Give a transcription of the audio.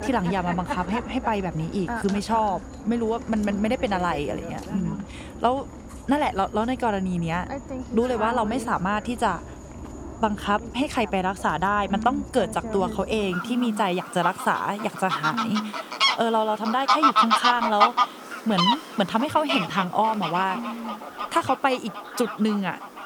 ทีหลังอยามาบังคับให้ให้ไปแบบนี้อีกคือไม่ชอบไม่รู้ว่ามันมันไม่ได้เป็นอะไรอะไรเงี้ยอืมแล้วนั่นแหละเราในกรณีเนี้ยรู้เลยว่าเราไม่สามารถที่จะบังคับให้ใครไปรักษาได้มันต้องเกิดจากตัวเขาเองที่มีใจอยากจะรักษาอยากจะหายเออเราเราทาได้แค่อยู่ข้างๆแล้วเหมือนเหมือนทําให้เขาเห็นทางอ้อมว่าถ้าเขาไปอีกจุดหนึ่งอ่ะ